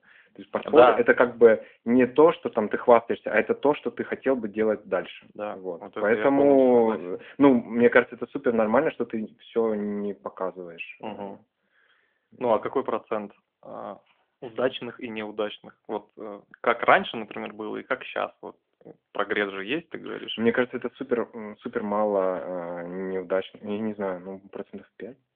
то есть портфолио да. это как бы не то что там ты хвастаешься а это то что ты хотел бы делать дальше да вот, вот поэтому это я ну мне кажется это супер нормально что ты все не показываешь угу. ну а какой процент удачных и неудачных вот как раньше например было и как сейчас вот Прогресс же есть, ты говоришь. Мне кажется, это супер, супер мало неудачных. Я не знаю, ну процентов